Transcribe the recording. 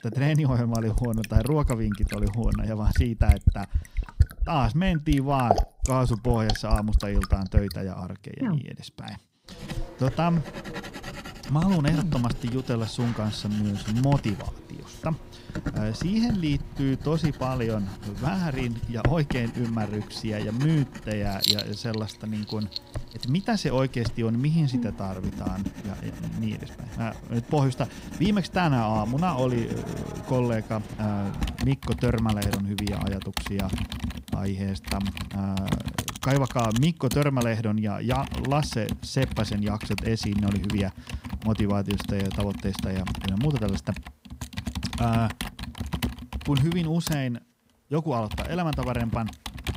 treeniohjelma oli huono tai ruokavinkit oli huono, ja vaan siitä, että taas mentiin vaan kaasupohjassa aamusta iltaan töitä ja arkea ja no. niin edespäin. Tota, mä haluan no. ehdottomasti jutella sun kanssa myös motivaatiosta. Siihen liittyy tosi paljon väärin ja oikein ymmärryksiä ja myyttejä ja sellaista, niin kuin, että mitä se oikeasti on, mihin sitä tarvitaan ja niin edespäin. Mä nyt pohjusta. Viimeksi tänä aamuna oli kollega Mikko Törmälehdon hyviä ajatuksia aiheesta. Kaivakaa Mikko Törmälehdon ja Lasse Seppäsen jaksot esiin, ne oli hyviä motivaatiosta ja tavoitteista ja yhden muuta tällaista kun hyvin usein joku aloittaa elämäntavarempan,